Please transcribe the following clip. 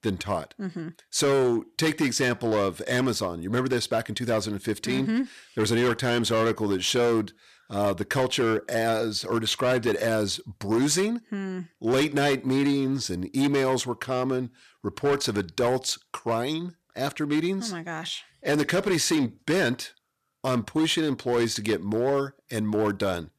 than taught. Mm-hmm. So take the example of Amazon. You remember this back in 2015? Mm-hmm. There was a New York Times article that showed uh, the culture as, or described it as, bruising. Mm-hmm. Late night meetings and emails were common, reports of adults crying after meetings. Oh my gosh. And the company seemed bent on pushing employees to get more and more done.